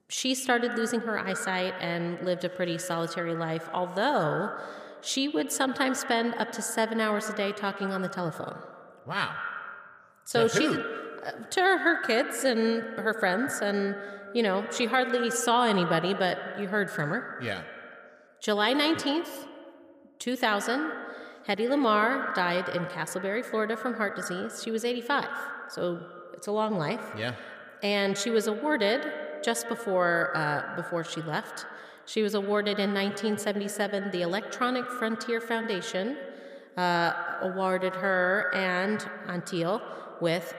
Um, she started losing her eyesight and lived a pretty solitary life, although she would sometimes spend up to seven hours a day talking on the telephone. Wow. So, so who? she, uh, to her, her kids and her friends, and you know, she hardly saw anybody, but you heard from her. Yeah. July 19th, 2000. Hedy Lamar died in Castleberry, Florida from heart disease. She was 85, so it's a long life. Yeah. And she was awarded just before uh, before she left. She was awarded in 1977, the Electronic Frontier Foundation uh, awarded her and Antille with